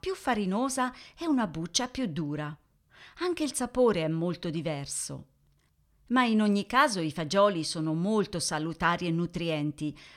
più farinosa e una buccia più dura. Anche il sapore è molto diverso. Ma in ogni caso i fagioli sono molto salutari e nutrienti